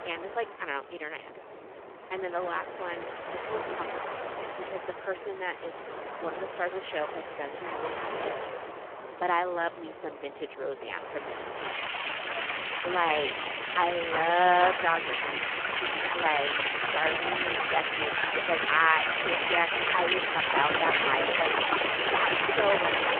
and it's like I don't know eight or nine episodes and then the last one this one's controversial okay because the person that is one of the stars of the show has done some really effed up things but I love me some vintage Roseanne from the 80s uh-huh. like I love John Goodman like Darlene and Becky and DJ, like I Aunt Jackie, I was about that life. Like that show